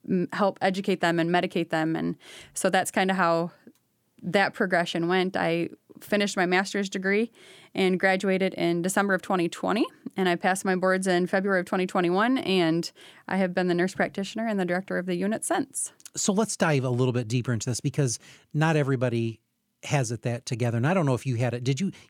m- help educate them and medicate them." And so that's kind of how that progression went. I Finished my master's degree and graduated in December of 2020. And I passed my boards in February of 2021. And I have been the nurse practitioner and the director of the unit since. So let's dive a little bit deeper into this because not everybody has it that together. And I don't know if you had it. Did you,